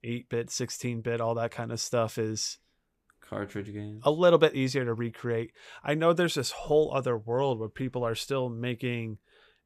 8 bit, 16 bit, all that kind of stuff is. Cartridge games, a little bit easier to recreate. I know there's this whole other world where people are still making